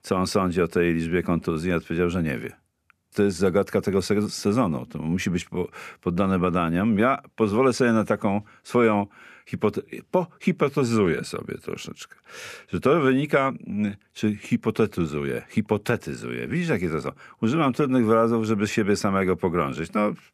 co on sądzi o tej liczbie kontuzji, odpowiedział, że nie wie. To jest zagadka tego sezonu. To musi być poddane badaniom. Ja pozwolę sobie na taką swoją. Pohipotetizuję po- sobie troszeczkę. że to wynika? Czy hipotetyzuje, hipotetyzuje. Widzisz, jakie to są? Używam trudnych wyrazów, żeby siebie samego pogrążyć. No,